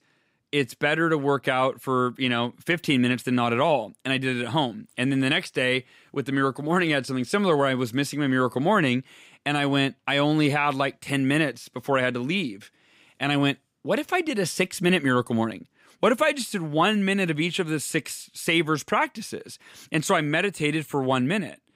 it's better to work out for you know 15 minutes than not at all and i did it at home and then the next day with the miracle morning i had something similar where i was missing my miracle morning and i went i only had like 10 minutes before i had to leave and i went what if i did a six minute miracle morning what if I just did one minute of each of the six savers practices? And so I meditated for one minute,